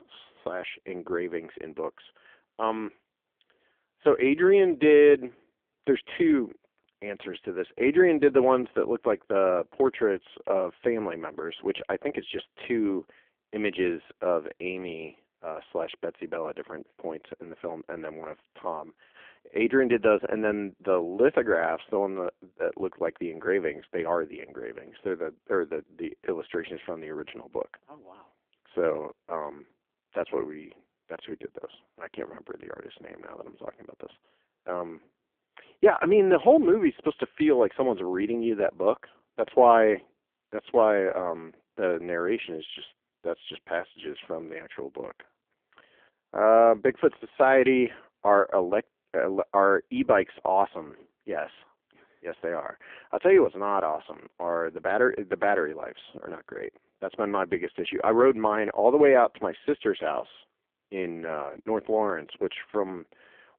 slash engravings in books? Um. So Adrian did. There's two answers to this. Adrian did the ones that looked like the portraits of family members, which I think it's just two images of Amy uh, slash Betsy Bella, at different points in the film, and then one of Tom. Adrian did those, and then the lithographs, the one that looked like the engravings, they are the engravings. They're the or the the illustrations from the original book. Oh wow! So um, that's what we. That's who did those. I can't remember the artist's name now that I'm talking about this. Um, yeah, I mean the whole movie is supposed to feel like someone's reading you that book. That's why. That's why um, the narration is just. That's just passages from the actual book. Uh, Bigfoot Society. Are elect. Are e-bikes awesome? Yes. Yes, they are. I'll tell you what's not awesome are the battery. The battery lives are not great. That's been my biggest issue. I rode mine all the way out to my sister's house. In uh, North Lawrence, which from